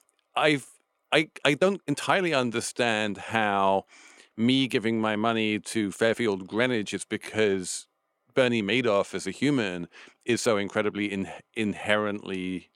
I've I I don't entirely understand how me giving my money to Fairfield Greenwich is because Bernie Madoff as a human is so incredibly in, inherently